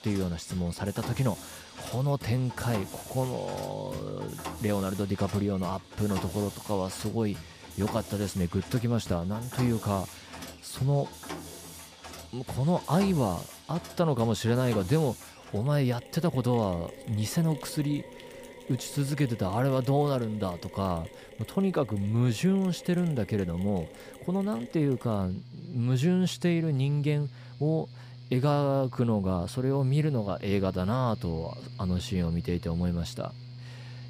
ていうような質問をされた時のこの展開、ここのレオナルド・ディカプリオのアップのところとかはすごい良かったですね。グッときました。なんというか、その、この愛はあったのかもしれないが、でもお前やってたことは偽の薬、打ち続けてた、あれはどうなるんだとか、とにかく矛盾してるんだけれども、このなんていうか、矛盾している人間を描くのが、それを見るのが映画だなぁと、あのシーンを見ていて思いました